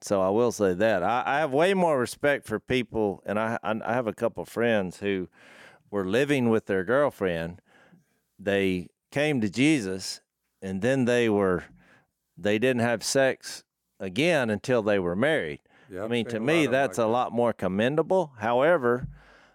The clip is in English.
so i will say that i, I have way more respect for people. and i, I, I have a couple of friends who were living with their girlfriend. they came to jesus and then they were, they didn't have sex again until they were married. Yep. I mean There's to me that's argument. a lot more commendable. However,